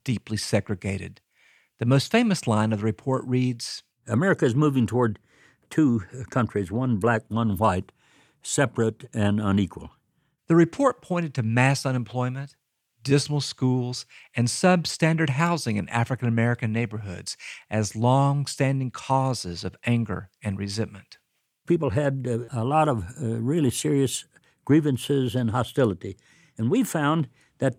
deeply segregated. The most famous line of the report reads America is moving toward two countries, one black, one white, separate and unequal. The report pointed to mass unemployment, dismal schools, and substandard housing in African American neighborhoods as long standing causes of anger and resentment. People had a lot of really serious grievances and hostility. And we found that